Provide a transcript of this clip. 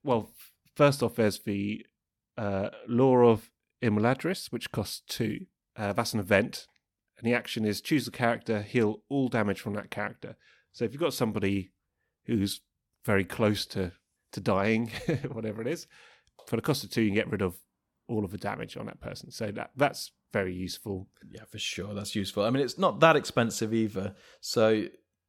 well, first off, there's the uh, Law of Immeladris, which costs two. Uh, that's an event. And the action is choose a character, heal all damage from that character. So, if you've got somebody who's very close to, to dying, whatever it is, for the cost of two, you can get rid of all of the damage on that person. So, that that's very useful. Yeah, for sure. That's useful. I mean, it's not that expensive either. So.